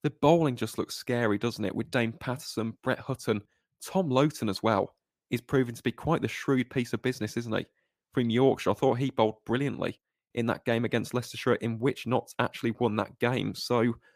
The bowling just looks scary, doesn't it? With Dame Patterson, Brett Hutton, Tom Lowton as well. is proving to be quite the shrewd piece of business, isn't he? From Yorkshire, I thought he bowled brilliantly in that game against Leicestershire, in which not actually won that game. So